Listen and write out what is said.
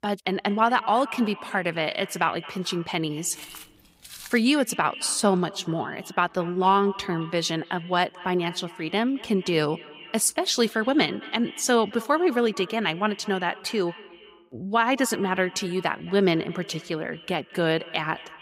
budget. and and while that all can be part of it it's about like pinching pennies for you it's about so much more it's about the long term vision of what financial freedom can do especially for women and so before we really dig in i wanted to know that too why does it matter to you that women in particular get good at